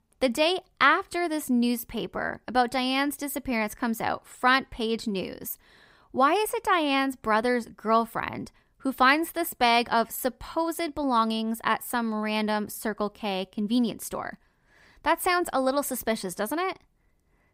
the day after this newspaper about Diane's disappearance comes out, front page news, why is it Diane's brother's girlfriend who finds this bag of supposed belongings at some random Circle K convenience store? That sounds a little suspicious, doesn't it?